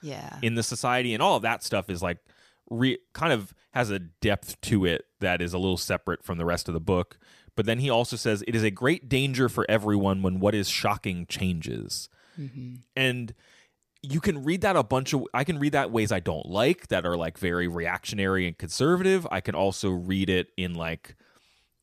yeah, in the society and all of that stuff is like re- kind of has a depth to it that is a little separate from the rest of the book but then he also says it is a great danger for everyone when what is shocking changes mm-hmm. and you can read that a bunch of i can read that ways i don't like that are like very reactionary and conservative i can also read it in like